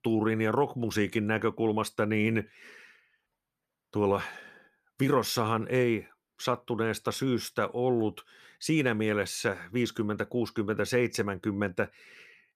ja rockmusiikin näkökulmasta, niin tuolla Virossahan ei Sattuneesta syystä ollut siinä mielessä 50, 60, 70